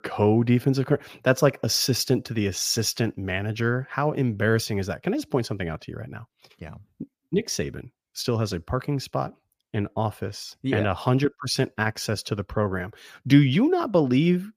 co-defensive that's like assistant to the assistant manager how embarrassing is that can i just point something out to you right now yeah nick saban still has a parking spot in an office yeah. and a hundred percent access to the program do you not believe